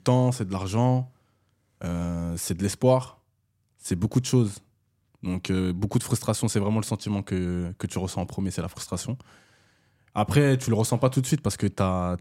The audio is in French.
temps, c'est de l'argent, euh, c'est de l'espoir, c'est beaucoup de choses. Donc, euh, beaucoup de frustration, c'est vraiment le sentiment que, que tu ressens en premier, c'est la frustration. Après, tu ne le ressens pas tout de suite parce que tu